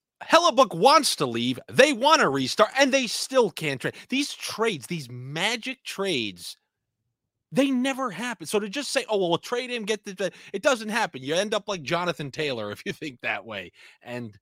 hella book wants to leave they want to restart and they still can't trade these trades these magic trades they never happen so to just say oh well, we'll trade him get the it doesn't happen you end up like jonathan taylor if you think that way and